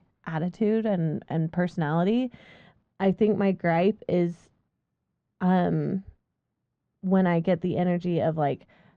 attitude and and personality. I think my gripe is um when I get the energy of like